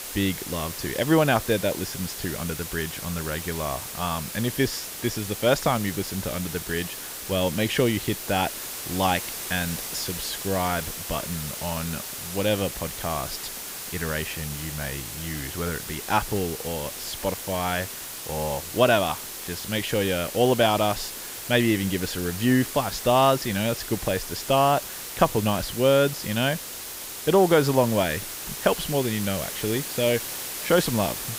Big love to everyone out there that listens to Under the Bridge on the regular. Um, and if this this is the first time you've listened to Under the Bridge, well, make sure you hit that like and subscribe button on whatever podcast iteration you may use, whether it be Apple or Spotify or whatever. Just make sure you're all about us. Maybe even give us a review, five stars. You know, that's a good place to start. A couple nice words. You know, it all goes a long way helps more than you know actually so show some love